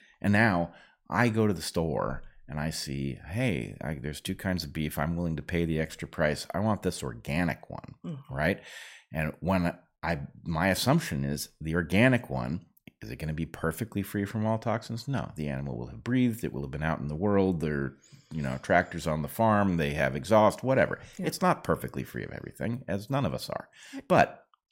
And now I go to the store and I see, hey, I, there's two kinds of beef. I'm willing to pay the extra price. I want this organic one. Mm-hmm. Right. And when I, I my assumption is the organic one, is it gonna be perfectly free from all toxins? No. The animal will have breathed, it will have been out in the world, they're you know, tractors on the farm, they have exhaust, whatever. Yeah. It's not perfectly free of everything, as none of us are, but